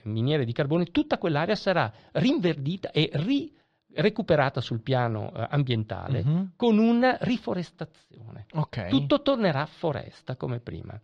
miniere di carbone, tutta quell'area sarà rinverdita e rinverdita recuperata sul piano ambientale uh-huh. con una riforestazione. Okay. Tutto tornerà foresta come prima.